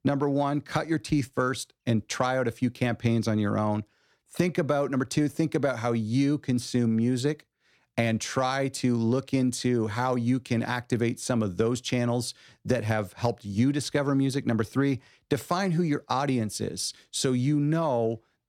Number one, cut your teeth first and try out a few campaigns on your own. Think about, number two, think about how you consume music. And try to look into how you can activate some of those channels that have helped you discover music. Number three, define who your audience is so you know